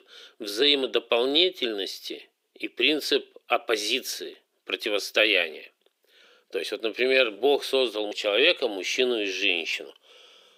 взаимодополнительности и принцип оппозиции, противостояния. То есть, вот, например, Бог создал человека, мужчину и женщину.